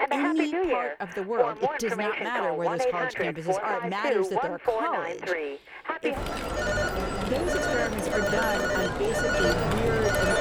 any part of the world it does not matter where those college campuses are it matters that they are college if those experiments are done on basically weird and